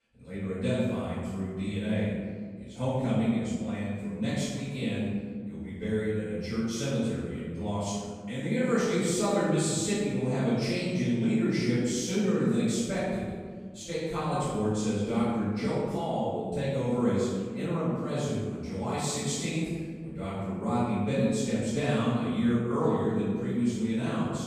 and later identified through DNA. His homecoming is planned for next weekend. He will be buried at a church cemetery in Gloucester. And the University of Southern Mississippi will have a change in leadership sooner than expected. State College Board says Dr. Joe Paul will take over as interim president on July 16th when Dr. Rodney Bennett steps down a year earlier than previously announced.